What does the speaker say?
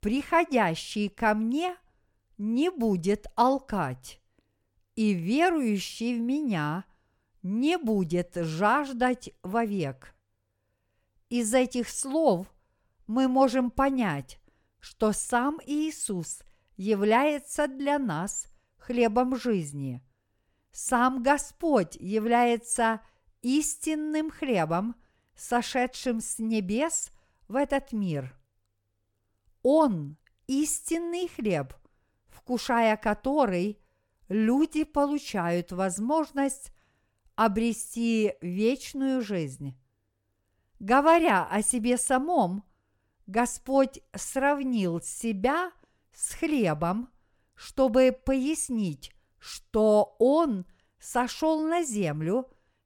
«Приходящий ко мне не будет алкать, и верующий в меня не будет жаждать вовек». Из этих слов мы можем понять, что сам Иисус является для нас хлебом жизни. Сам Господь является истинным хлебом, сошедшим с небес в этот мир. Он истинный хлеб, вкушая который люди получают возможность обрести вечную жизнь. Говоря о себе самом, Господь сравнил себя с хлебом, чтобы пояснить, что Он сошел на землю